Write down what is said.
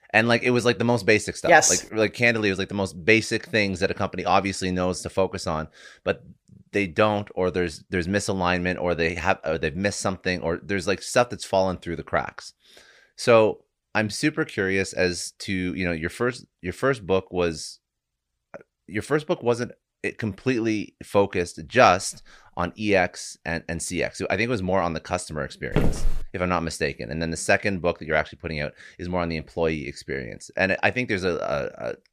and like it was like the most basic stuff yes. like, like candidly it was like the most basic things that a company obviously knows to focus on but they don't or there's there's misalignment or they have or they've missed something or there's like stuff that's fallen through the cracks so i'm super curious as to you know your first your first book was your first book wasn't it completely focused just on ex and, and cx i think it was more on the customer experience if i'm not mistaken and then the second book that you're actually putting out is more on the employee experience and i think there's a, a, a